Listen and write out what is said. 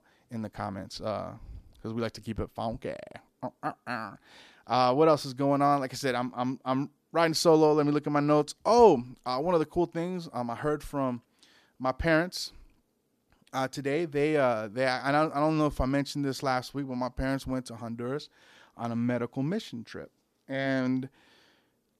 in the comments uh because we like to keep it funky uh, uh, uh. uh what else is going on like i said i'm i'm i'm Riding solo. Let me look at my notes. Oh, uh, one of the cool things um, I heard from my parents uh, today. They uh, they I don't, I don't know if I mentioned this last week. When my parents went to Honduras on a medical mission trip, and